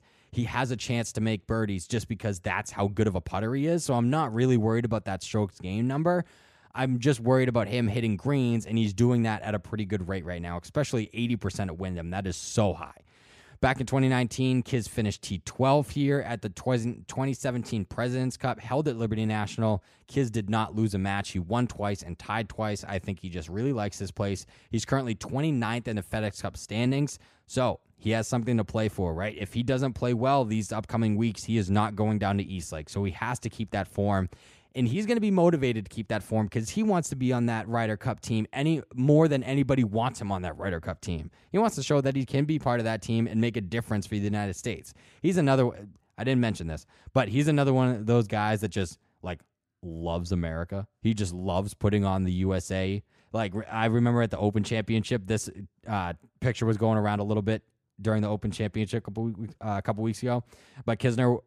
he has a chance to make birdies just because that's how good of a putter he is. So I'm not really worried about that strokes game number. I'm just worried about him hitting greens. And he's doing that at a pretty good rate right now, especially 80% at Wyndham. That is so high. Back in 2019, Kiz finished T12 here at the 2017 Presidents Cup, held at Liberty National. Kiz did not lose a match. He won twice and tied twice. I think he just really likes this place. He's currently 29th in the FedEx Cup standings. So he has something to play for, right? If he doesn't play well these upcoming weeks, he is not going down to East Lake. So he has to keep that form and he's going to be motivated to keep that form because he wants to be on that ryder cup team any more than anybody wants him on that ryder cup team he wants to show that he can be part of that team and make a difference for the united states he's another i didn't mention this but he's another one of those guys that just like loves america he just loves putting on the usa like i remember at the open championship this uh, picture was going around a little bit during the Open Championship a couple, weeks, uh, a couple weeks ago. But Kisner